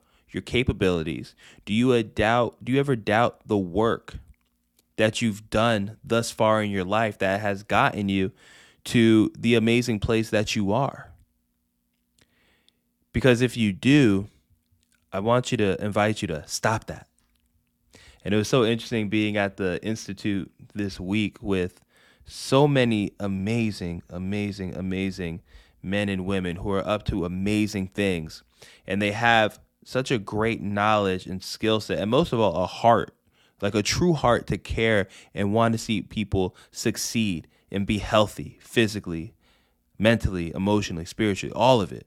your capabilities? Do you a doubt? Do you ever doubt the work? That you've done thus far in your life that has gotten you to the amazing place that you are. Because if you do, I want you to invite you to stop that. And it was so interesting being at the Institute this week with so many amazing, amazing, amazing men and women who are up to amazing things. And they have such a great knowledge and skill set, and most of all, a heart. Like a true heart to care and want to see people succeed and be healthy physically, mentally, emotionally, spiritually, all of it.